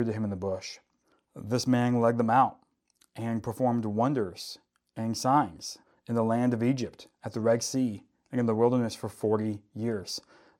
to him in the bush. This man led them out and performed wonders and signs in the land of Egypt, at the Red Sea, and in the wilderness for forty years.